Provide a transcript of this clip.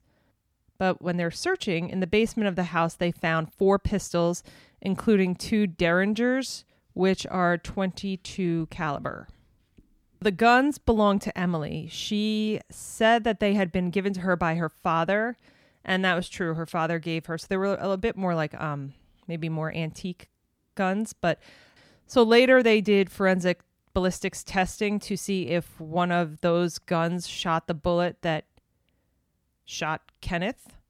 But when they're searching in the basement of the house they found four pistols including two derringers which are 22 caliber the guns belonged to Emily she said that they had been given to her by her father and that was true her father gave her so they were a little bit more like um maybe more antique guns but so later they did forensic ballistics testing to see if one of those guns shot the bullet that shot kenneth